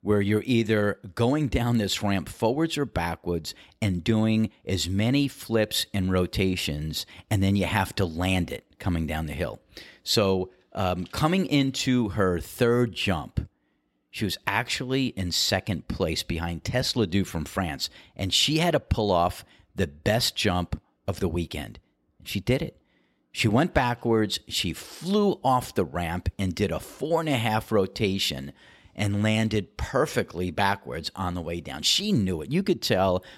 where you're either going down this ramp forwards or backwards, and doing as many flips and rotations, and then you have to land it coming down the hill. So, um, coming into her third jump, she was actually in second place behind Tesla Du from France, and she had to pull off the best jump of the weekend. She did it. She went backwards. She flew off the ramp and did a four and a half rotation. And landed perfectly backwards on the way down, she knew it. You could tell